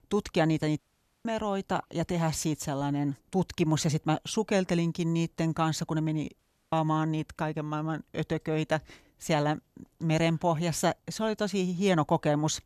tutkia niitä niiden kameroita ja tehdä siitä sellainen tutkimus ja sitten mä sukeltelinkin niiden kanssa, kun ne meni kuvaamaan niitä kaiken maailman ötököitä siellä meren pohjassa. Se oli tosi hieno kokemus.